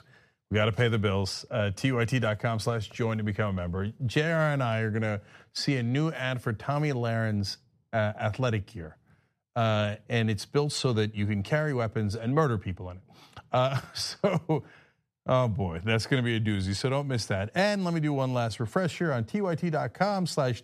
We Got to pay the bills. Uh, TYT.com slash join to become a member. JR and I are going to see a new ad for Tommy Laren's uh, athletic gear. Uh, and it's built so that you can carry weapons and murder people in it. Uh, so, oh boy, that's going to be a doozy. So don't miss that. And let me do one last refresh here on TYT.com slash town hall.